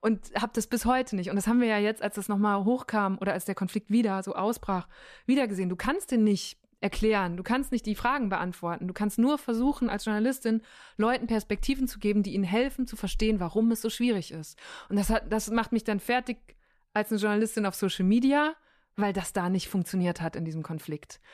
Und habe das bis heute nicht. Und das haben wir ja jetzt, als das nochmal hochkam, oder als der Konflikt wieder so ausbrach, wiedergesehen. Du kannst den nicht erklären. Du kannst nicht die Fragen beantworten. Du kannst nur versuchen, als Journalistin, Leuten Perspektiven zu geben, die ihnen helfen, zu verstehen, warum es so schwierig ist. Und das hat, das macht mich dann fertig als eine Journalistin auf Social Media. Weil das da nicht funktioniert hat in diesem Konflikt.